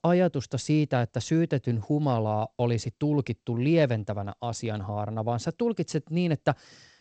ajatusta siitä, että syytetyn humalaa olisi tulkittu lieventävänä asianhaarana, vaan sä tulkitset niin, että